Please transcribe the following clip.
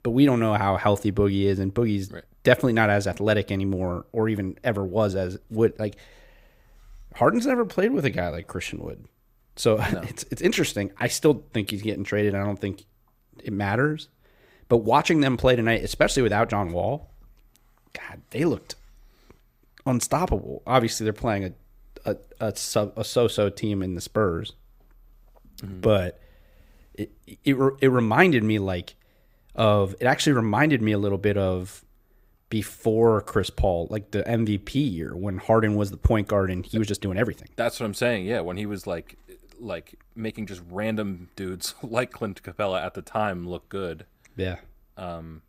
but we don't know how healthy boogie is and boogie's right. definitely not as athletic anymore or even ever was as would like harden's never played with a guy like christian wood so no. it's, it's interesting i still think he's getting traded and i don't think it matters but watching them play tonight especially without john wall god they looked Unstoppable. Obviously, they're playing a a, a, a so so team in the Spurs, mm-hmm. but it, it it reminded me like of it actually reminded me a little bit of before Chris Paul like the MVP year when Harden was the point guard and he yeah. was just doing everything. That's what I'm saying. Yeah, when he was like like making just random dudes like Clint Capella at the time look good. Yeah, um,